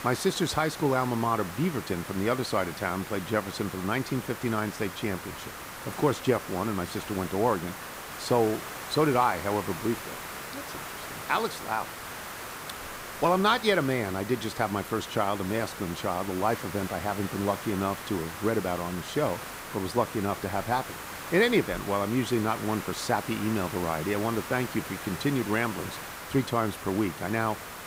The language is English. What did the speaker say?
My sister's high school alma mater, Beaverton, from the other side of town, played Jefferson for the 1959 state championship. Of course, Jeff won, and my sister went to Oregon. So, so did I, however, briefly. That's interesting. Alex Lau. While I'm not yet a man, I did just have my first child, a masculine child, a life event I haven't been lucky enough to have read about on the show, but was lucky enough to have happened. In any event, while I'm usually not one for sappy email variety, I want to thank you for your continued ramblings three times per week. I now.